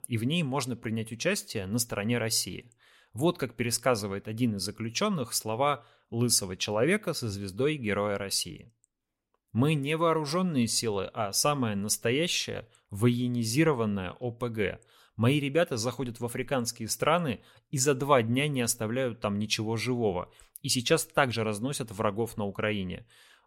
и в ней можно принять участие на стороне России. Вот как пересказывает один из заключенных слова лысого человека со звездой Героя России. Мы не вооруженные силы, а самая настоящая военизированная ОПГ. Мои ребята заходят в африканские страны и за два дня не оставляют там ничего живого. И сейчас также разносят врагов на Украине.